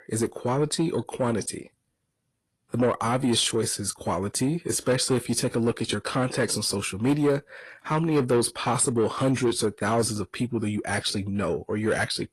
Is it quality or quantity? The more obvious choice is quality, especially if you take a look at your contacts on social media. How many of those possible hundreds or thousands of people do you actually know or you're actually